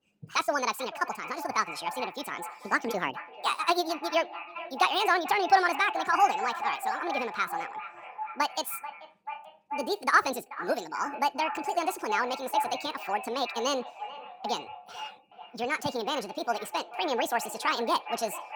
That's the one that I've seen a couple times, not just with the Falcons this year. I've seen it a few times. He blocked him too hard. Yeah, you you, you you're you've got your hands on him. You turn him. You put him on his back, and they call holding. I'm like, all right. So I'm, I'm going to give him a pass on that one. But it's the deep, The offense is moving the ball but they're completely undisciplined now and making mistakes that they can't afford to make and then again you're not taking advantage of the people that you spent premium resources to try and get which is